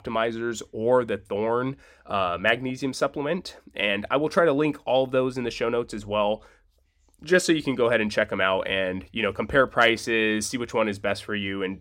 or the Thorn uh, magnesium supplement. And I will try to link all of those in the show notes as well just so you can go ahead and check them out and you know compare prices see which one is best for you and